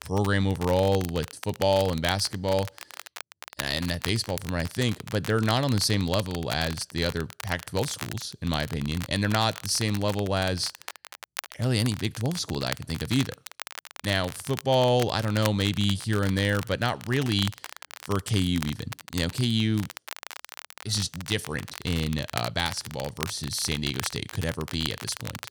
program overall with football and basketball. And that baseball from I think, but they're not on the same level as the other Pac 12 schools, in my opinion. And they're not the same level as really any Big 12 school that I can think of either. Now, football, I don't know, maybe here and there, but not really for KU, even. You know, KU is just different in uh, basketball versus San Diego State could ever be at this point